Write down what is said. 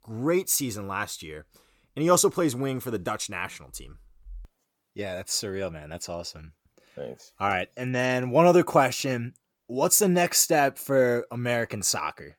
great season last year. And he also plays wing for the Dutch national team. Yeah, that's surreal, man. That's awesome. Thanks. All right. And then one other question What's the next step for American soccer?